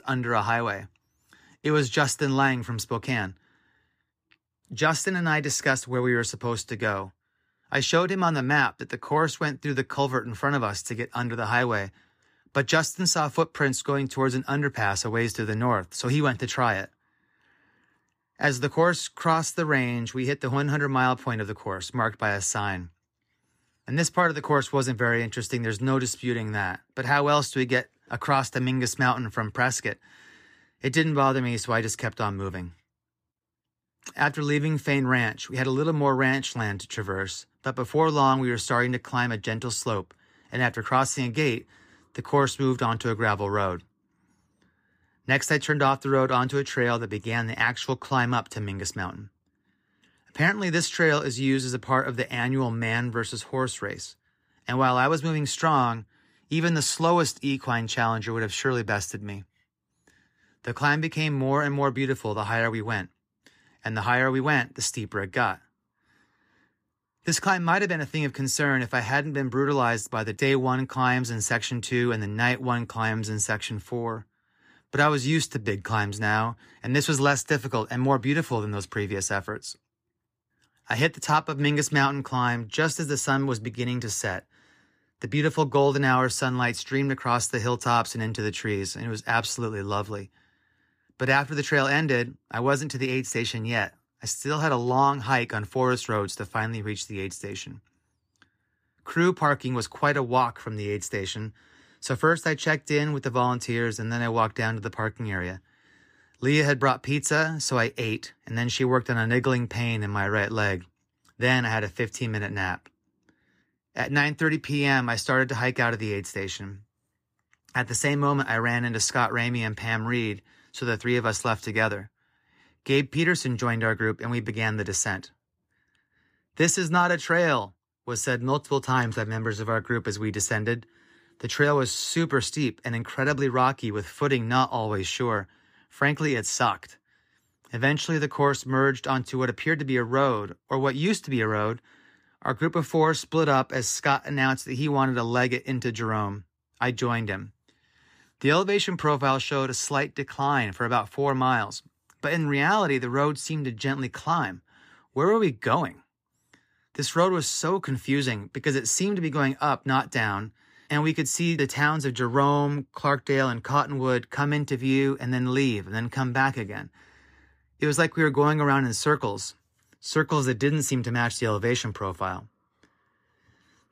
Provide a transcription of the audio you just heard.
under a highway it was justin lang from spokane Justin and I discussed where we were supposed to go. I showed him on the map that the course went through the culvert in front of us to get under the highway. But Justin saw footprints going towards an underpass a ways to the north, so he went to try it. As the course crossed the range, we hit the 100 mile point of the course marked by a sign. And this part of the course wasn't very interesting. There's no disputing that. But how else do we get across the Mingus Mountain from Prescott? It didn't bother me, so I just kept on moving. After leaving Fane Ranch, we had a little more ranch land to traverse, but before long we were starting to climb a gentle slope, and after crossing a gate, the course moved onto a gravel road. Next, I turned off the road onto a trail that began the actual climb up to Mingus Mountain. Apparently, this trail is used as a part of the annual man versus horse race, and while I was moving strong, even the slowest equine challenger would have surely bested me. The climb became more and more beautiful the higher we went. And the higher we went, the steeper it got. This climb might have been a thing of concern if I hadn't been brutalized by the day one climbs in section two and the night one climbs in section four. But I was used to big climbs now, and this was less difficult and more beautiful than those previous efforts. I hit the top of Mingus Mountain climb just as the sun was beginning to set. The beautiful golden hour sunlight streamed across the hilltops and into the trees, and it was absolutely lovely. But after the trail ended, I wasn't to the aid station yet. I still had a long hike on forest roads to finally reach the aid station. Crew parking was quite a walk from the aid station, so first I checked in with the volunteers and then I walked down to the parking area. Leah had brought pizza, so I ate, and then she worked on a niggling pain in my right leg. Then I had a 15-minute nap. At 9:30 p.m. I started to hike out of the aid station. At the same moment I ran into Scott Ramey and Pam Reed. So the three of us left together. Gabe Peterson joined our group and we began the descent. This is not a trail, was said multiple times by members of our group as we descended. The trail was super steep and incredibly rocky with footing not always sure. Frankly, it sucked. Eventually, the course merged onto what appeared to be a road or what used to be a road. Our group of four split up as Scott announced that he wanted to leg it into Jerome. I joined him. The elevation profile showed a slight decline for about four miles, but in reality, the road seemed to gently climb. Where were we going? This road was so confusing because it seemed to be going up, not down, and we could see the towns of Jerome, Clarkdale, and Cottonwood come into view and then leave and then come back again. It was like we were going around in circles, circles that didn't seem to match the elevation profile.